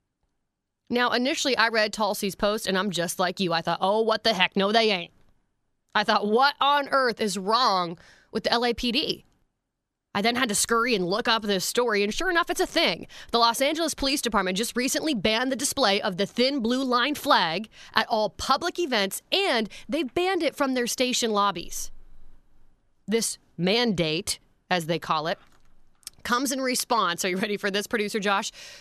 Now, initially, I read Tulsi's post, and I'm just like you. I thought, oh, what the heck? No, they ain't. I thought, what on earth is wrong with the LAPD? I then had to scurry and look up this story, and sure enough, it's a thing. The Los Angeles Police Department just recently banned the display of the thin blue line flag at all public events, and they banned it from their station lobbies. This mandate, as they call it, comes in response. Are you ready for this, producer Josh?